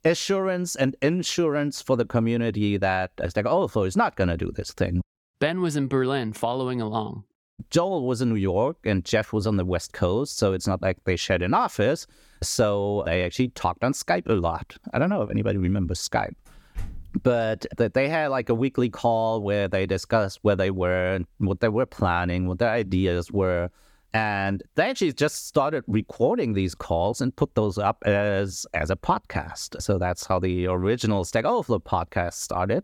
assurance and insurance for the community that stack overflow is not gonna do this thing. ben was in berlin following along joel was in new york and jeff was on the west coast so it's not like they shared an office so they actually talked on skype a lot i don't know if anybody remembers skype but they had like a weekly call where they discussed where they were and what they were planning what their ideas were and they actually just started recording these calls and put those up as, as a podcast so that's how the original stack overflow podcast